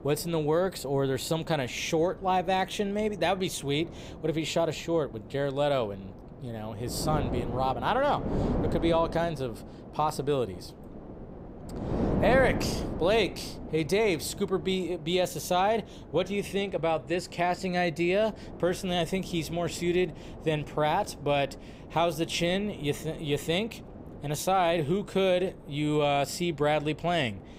what's in the works or there's some kind of short live action maybe. That would be sweet. What if he shot a short with Jared Leto and, you know, his son being Robin? I don't know. There could be all kinds of possibilities. Eric, Blake, hey Dave, Scooper B- BS aside, what do you think about this casting idea? Personally, I think he's more suited than Pratt, but how's the chin, you, th- you think? And aside, who could you uh, see Bradley playing?